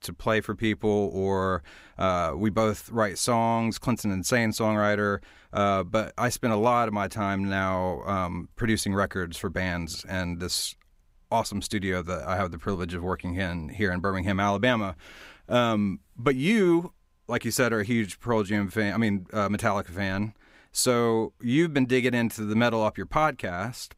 to play for people, or uh, we both write songs. Clint's an insane songwriter, uh, but I spend a lot of my time now um, producing records for bands and this awesome studio that I have the privilege of working in here in Birmingham, Alabama. Um, but you. Like you said, are a huge Pearl Jam fan. I mean, uh, Metallica fan. So you've been digging into the metal up your podcast,